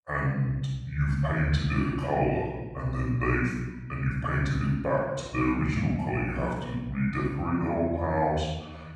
and you've painted it a color and then they've and you've painted it back to their original color, you have to redecorate the whole house.